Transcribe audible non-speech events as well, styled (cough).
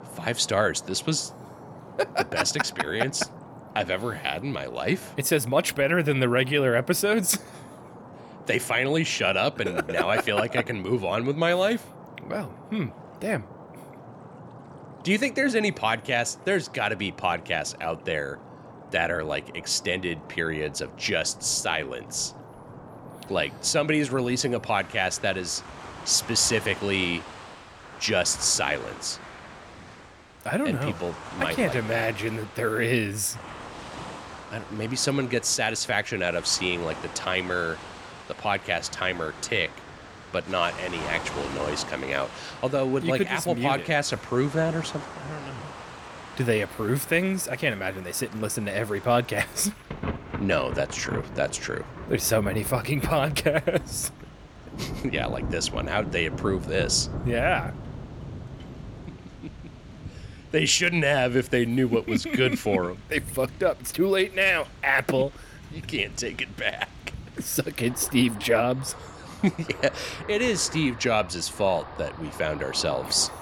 Five stars. This was the best experience (laughs) I've ever had in my life. It says much better than the regular episodes. (laughs) they finally shut up, and now I feel like I can move on with my life. Well, hmm. Damn. Do you think there's any podcasts? There's got to be podcasts out there. That are like extended periods of just silence. Like somebody is releasing a podcast that is specifically just silence. I don't and know. People, might I can't like, imagine that there is. I don't. Maybe someone gets satisfaction out of seeing like the timer, the podcast timer tick, but not any actual noise coming out. Although, would you like Apple Podcasts it. approve that or something? I don't know. Do they approve things? I can't imagine they sit and listen to every podcast. No, that's true. That's true. There's so many fucking podcasts. (laughs) yeah, like this one. How'd they approve this? Yeah. (laughs) they shouldn't have if they knew what was good for them. (laughs) they fucked up. It's too late now. Apple. (laughs) you can't take it back. Suck it, Steve Jobs. (laughs) (laughs) yeah, it is Steve Jobs' fault that we found ourselves